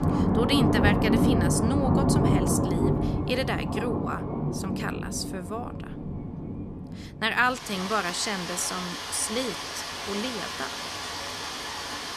då det inte verkade finnas något som helst liv i det där gråa som kallas för vardag. När allting bara kändes som slit och leda.